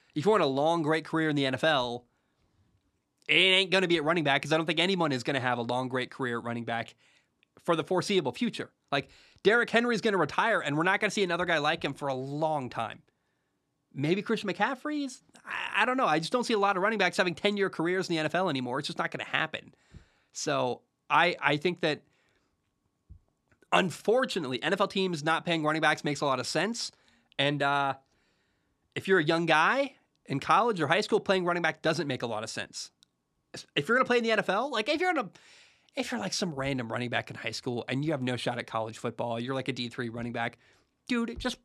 if you want a long, great career in the NFL, it ain't going to be at running back. Because I don't think anyone is going to have a long, great career at running back for the foreseeable future. Like Derrick Henry is going to retire, and we're not going to see another guy like him for a long time. Maybe Christian McCaffrey's—I I don't know. I just don't see a lot of running backs having 10-year careers in the NFL anymore. It's just not going to happen. So, I, I think that unfortunately, NFL teams not paying running backs makes a lot of sense. And uh, if you're a young guy in college or high school, playing running back doesn't make a lot of sense. If you're going to play in the NFL, like if you're, in a, if you're like some random running back in high school and you have no shot at college football, you're like a D3 running back, dude, just